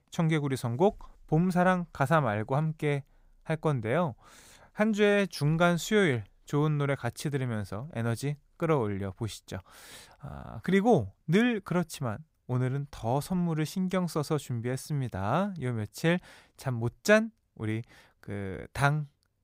청개구리 선곡 봄 사랑 가사 말고 함께 할 건데요 한주에 중간 수요일 좋은 노래 같이 들으면서 에너지 끌어올려 보시죠. 아, 그리고 늘 그렇지만 오늘은 더 선물을 신경 써서 준비했습니다. 요 며칠 참못잔 우리 그당